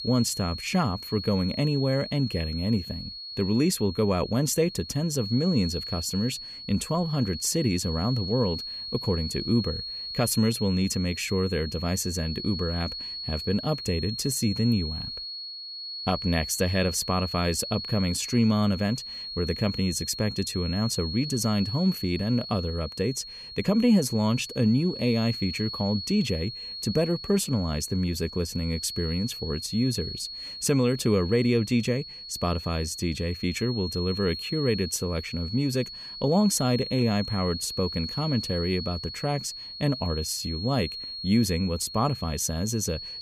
one stop shop for going anywhere and getting anything. The release will go out Wednesday to tens of millions of customers in 1,200 cities around the world, according to Uber. Customers will need to make sure their devices and Uber app have been updated to see the new app. Up next, ahead of Spotify's upcoming Stream On event, where the company is expected to announce a redesigned home feed and other updates, the company has launched a new AI feature called DJ to better personalize the music listening experience for its users. Similar to a radio DJ, Spotify's DJ feature will deliver a curated selection of music alongside AI-powered spoken commentary about the tracks and artists you like, using what Spotify says is a